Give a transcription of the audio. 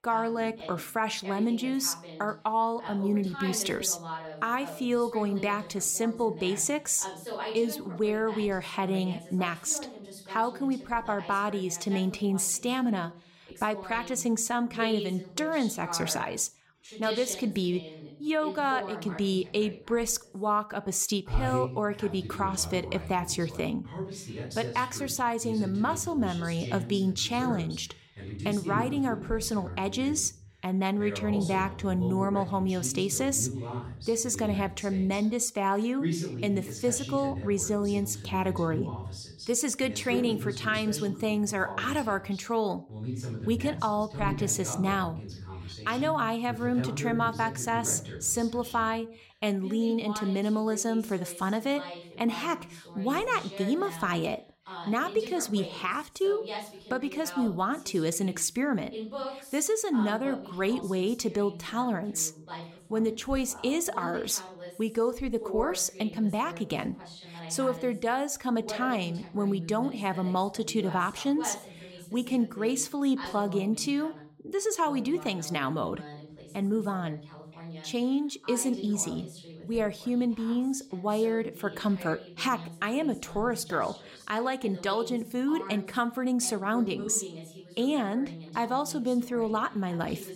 garlic, or fresh lemon juice. Are all immunity boosters. I feel going back to simple basics is where we are heading next. How can we prep our bodies to maintain stamina by practicing some kind of endurance exercise? Now, this could be yoga, it could be a brisk walk up a steep hill, or it could be CrossFit if that's your thing. But exercising the muscle memory of being challenged and riding our personal edges. And then returning back to a normal homeostasis. This is going to have tremendous value in the physical resilience category. This is good training for times when things are out of our control. We can all practice this now. I know I have room to trim off excess, simplify, and lean into minimalism for the fun of it. And heck, why not gamify it? Not because we have to, but because we want to as an experiment. This is another great way to build tolerance. When the choice is ours, we go through the course and come back again. So if there does come a time when we don't have a multitude of options, we can gracefully plug into this is how we do things now mode and move on. Change isn't easy. We are human beings wired for comfort. Heck, I am a Taurus girl. I like indulgent food and comforting surroundings. And I've also been through a lot in my life.